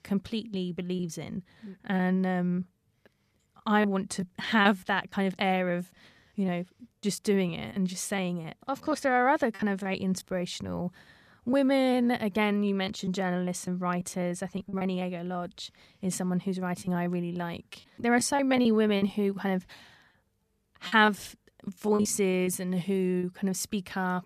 completely believes in and um i want to have that kind of air of you know just doing it and just saying it of course there are other kind of very inspirational women, again, you mentioned journalists and writers. i think renie ego lodge is someone whose writing i really like. there are so many women who kind of have voices and who kind of speak